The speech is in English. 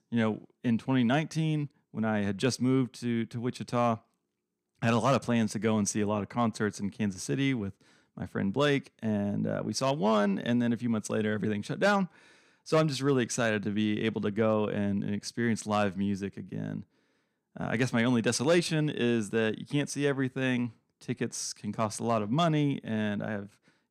You know, in 2019, when I had just moved to, to Wichita, I had a lot of plans to go and see a lot of concerts in Kansas City with my friend Blake. And uh, we saw one. And then a few months later, everything shut down. So I'm just really excited to be able to go and, and experience live music again. Uh, i guess my only desolation is that you can't see everything tickets can cost a lot of money and i have